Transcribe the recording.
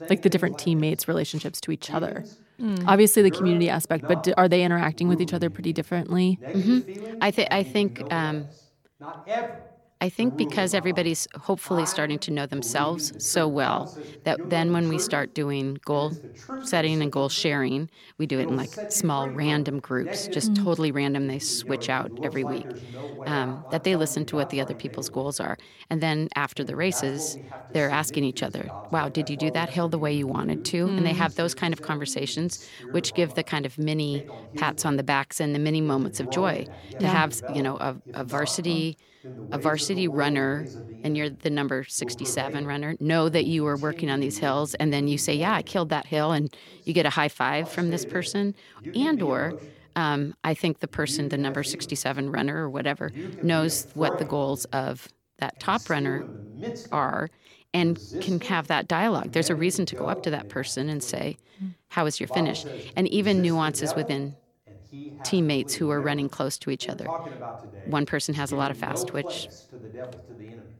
like the different teammates' relationships to each other, mm. obviously the community aspect, but are they interacting with each other pretty differently? Mm-hmm. I, th- I think I um, think I think because everybody's hopefully starting to know themselves so well that then when we start doing goal setting and goal sharing, we do it in like small random groups, just mm. totally random. They switch out every week um, that they listen to what the other people's goals are, and then after the races. They're asking each other, "Wow, did you do that hill the way you wanted to?" Mm-hmm. And they have those kind of conversations, which give the kind of mini pats on the backs and the mini moments of joy. To yeah. have you know a, a varsity, cool. a varsity runner, and you're the number sixty seven runner, know that you were working on these hills, and then you say, "Yeah, I killed that hill," and you get a high five from this person, and or um, I think the person, the number sixty seven runner or whatever, knows what the goals of that top runner are. And can have that dialogue. There's a reason to go up to that person and say, How is your finish? And even nuances within teammates who are running close to each other. One person has a lot of fast twitch.